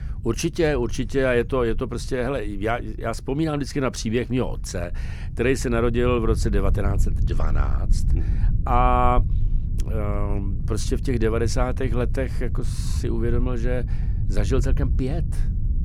Určitě, určitě, a je to, je to prostě, hele, já, já vzpomínám vždycky na příběh mého otce, který se narodil v roce 1912, mm-hmm. a um, prostě v těch 90. letech jako si uvědomil, že zažil celkem pět